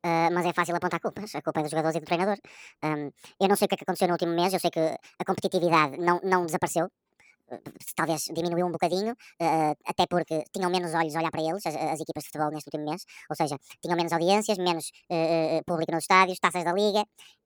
mas é fácil apontar culpas. A culpa é dos jogadores e do treinador. Um, eu não sei o que é que aconteceu no último mês. Eu sei que a competitividade não, não desapareceu. Talvez diminuiu um bocadinho, até porque tinham menos olhos a olhar para eles, as equipas de futebol neste último mês, ou seja, tinham menos audiências, menos público nos estádios, taças da liga,